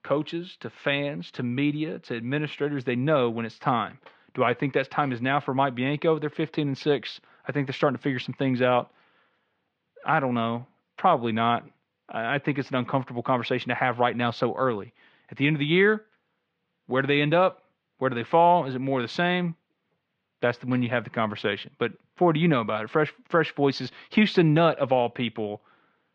coaches to fans to media to administrators. They know when it's time. Do I think that time is now for Mike Bianco? They're 15 and six. I think they're starting to figure some things out. I don't know. Probably not. I think it's an uncomfortable conversation to have right now. So early, at the end of the year, where do they end up? Where do they fall? Is it more of the same? That's the, when you have the conversation. But Ford, you know about it. Fresh, fresh voices. Houston Nut of all people